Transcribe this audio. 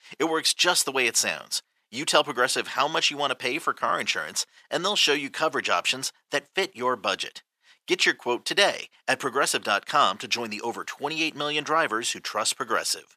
It works just the way it sounds. You tell Progressive how much you want to pay for car insurance, and they'll show you coverage options that fit your budget. Get your quote today at progressive.com to join the over 28 million drivers who trust Progressive.